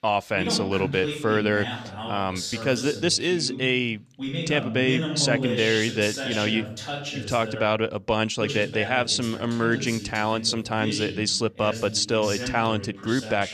offense a little bit further um, because th- this is a Tampa Bay secondary that, you know, you you've talked about a bunch, like that they, they have some emerging talent. Sometimes they, they slip up, but still a talented group back